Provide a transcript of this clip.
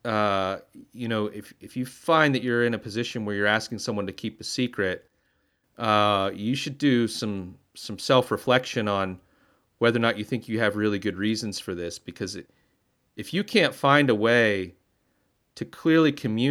uh, you know, if, if you find that you're in a position where you're asking someone to keep a secret, uh, you should do some some self-reflection on whether or not you think you have really good reasons for this, because it, if you can't find a way to clearly